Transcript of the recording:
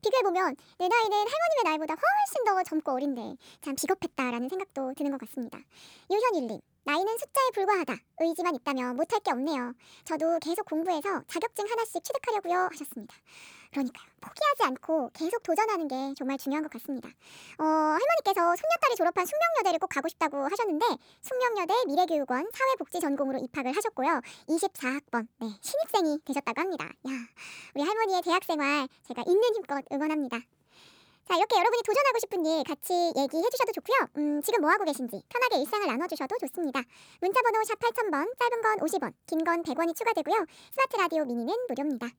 비교해보면 내 나이는 할머님의 나이보다 훨씬 더 젊고 어린데 참 비겁했다라는 생각도 드는 것 같습니다. 유현윤님, 나이는 숫자에 불과하다. 의지만 있다면 못할 게 없네요. 저도 계속 공부해서 자격증 하나씩 취득하려고요 하셨습니다. 그러니까요. 포기하지 않고 계속 도전하는 게 정말 중요한 것 같습니다. 어, 할머니께서 손녀딸이 졸업한 숙명여대를 꼭 가고 싶다고 하셨는데 숙명여대 미래교육원 사회복지 전공으로 입학을 하셨고요. 24학번. 네. 신입생이 되셨다고 합니다. 야. 우리 할머니의 대학 생활 제가 있는 힘껏 응원합니다. 자, 이렇게 여러분이 도전하고 싶은 일 같이 얘기해 주셔도 좋고요. 음, 지금 뭐 하고 계신지 편하게 일상을 나눠 주셔도 좋습니다. 문자번호 샵 8000번, 짧은 건 50원, 긴건 100원이 추가되고요. 스마트 라디오 미니는 무료입니다.